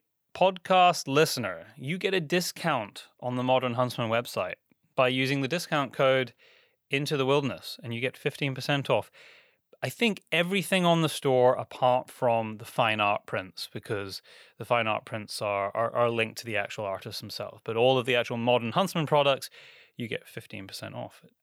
podcast listener, you get a discount on the Modern Huntsman website by using the discount code into the wilderness, and you get 15% off. I think everything on the store, apart from the fine art prints, because the fine art prints are, are, are linked to the actual artists themselves, but all of the actual Modern Huntsman products, you get 15% off.